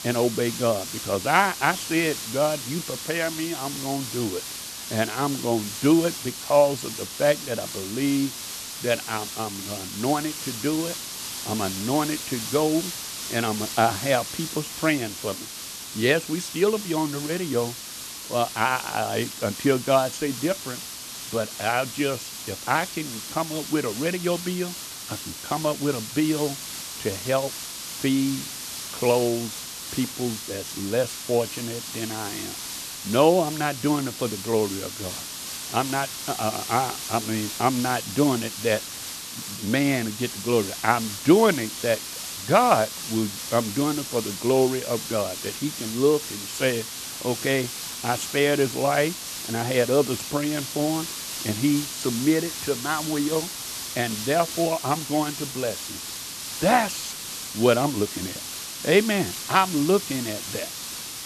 and obey God. Because I, I said, God, you prepare me, I'm going to do it. And I'm going to do it because of the fact that I believe that I'm, I'm anointed to do it, I'm anointed to go. And I'm, I have people's praying for me. Yes, we still will be on the radio. Uh, I, I until God say different. But I just if I can come up with a radio bill, I can come up with a bill to help feed, close people's that's less fortunate than I am. No, I'm not doing it for the glory of God. I'm not. Uh, I. I mean, I'm not doing it that man will get the glory. I'm doing it that. God, would, I'm doing it for the glory of God, that He can look and say, "Okay, I spared his life, and I had others praying for him, and he submitted to my will, and therefore I'm going to bless him." That's what I'm looking at. Amen. I'm looking at that,